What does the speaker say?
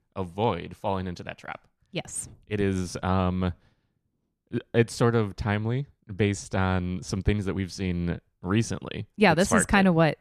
avoid falling into that trap. Yes. It is um it's sort of timely based on some things that we've seen recently. Yeah, this is kind of what